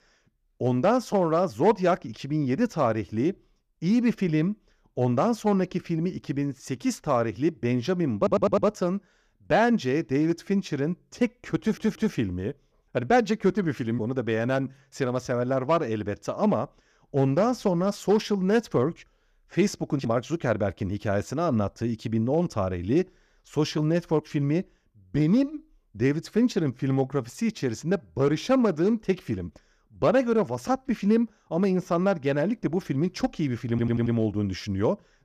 Ondan sonra Zodiac 2007 tarihli iyi bir film. Ondan sonraki filmi 2008 tarihli Benjamin Button. Bence David Fincher'in tek kötü filmi. Yani bence kötü bir film. Onu da beğenen sinema severler var elbette. Ama ondan sonra Social Network. Facebook'un Mark Zuckerberg'in hikayesini anlattığı 2010 tarihli Social Network filmi benim David Fincher'in filmografisi içerisinde barışamadığım tek film. Bana göre vasat bir film ama insanlar genellikle bu filmin çok iyi bir film olduğunu düşünüyor.